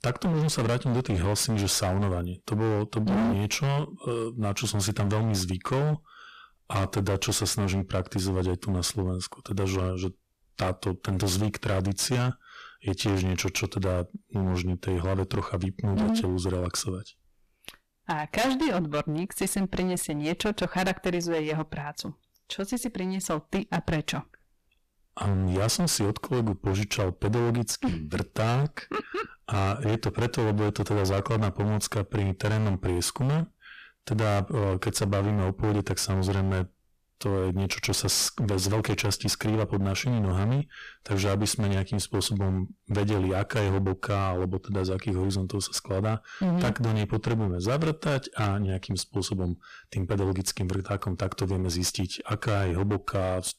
takto možno sa vrátim do tých hlásení, že saunovanie. To, bolo, to mm. bolo niečo, na čo som si tam veľmi zvykol a teda čo sa snažím praktizovať aj tu na Slovensku. Teda, že, že táto, tento zvyk, tradícia je tiež niečo, čo teda umožní tej hlave trocha vypnúť mm. a telu zrelaxovať. A každý odborník si sem prinesie niečo, čo charakterizuje jeho prácu. Čo si si priniesol ty a prečo? Ja som si od kolegu požičal pedologický vrták a je to preto, lebo je to teda základná pomocka pri terénnom prieskume. Teda keď sa bavíme o pôde, tak samozrejme... To je niečo, čo sa z veľkej časti skrýva pod našimi nohami, takže aby sme nejakým spôsobom vedeli, aká je hlboká, alebo teda z akých horizontov sa skladá, mm-hmm. tak do nej potrebujeme zavrtať a nejakým spôsobom tým pedologickým vrtákom takto vieme zistiť, aká je hlboká